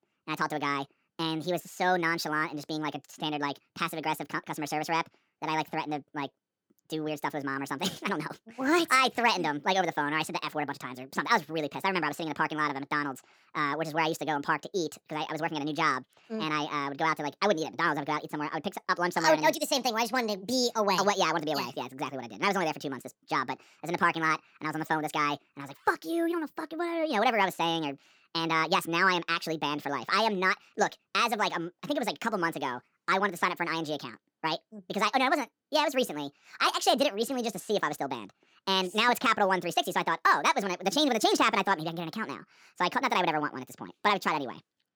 and I talked to a guy. And he was so nonchalant and just being, like, a standard, like, passive-aggressive co- customer service rep that I, like, threatened to, like, do weird stuff to his mom or something. I don't know. What? I threatened him, like, over the phone. Or I said the F word a bunch of times or something. I was really pissed. I remember I was sitting in a parking lot of a McDonald's, uh, which is where I used to go and park to eat because I, I was working at a new job. Mm-hmm. And I uh, would go out to like I wouldn't eat at McDonald's. I would go out eat somewhere. I would pick up lunch somewhere. I would, and, I would do the same thing where I just wanted to be away. away. Yeah, I wanted to be away. Yeah. yeah, it's exactly what I did. And I was only there for two months. This job, but I was in the parking lot and I was on the phone with this guy and I was like, "Fuck you! You don't know fuck Whatever, you know whatever I was saying." Or and uh, yes, now I am actually banned for life. I am not. Look, as of like a, I think it was like a couple months ago, I wanted to sign up for an ING account, right? Mm-hmm. Because I oh no, it wasn't. Yeah, it was recently. I actually I did it recently just to see if I was still banned, and now it's Capital One Three Hundred and Sixty. So I thought, oh, that was when I, the change when the change happened. I thought maybe I can get an account now. So I called Not that I would ever want one at this point, but I would try it anyway.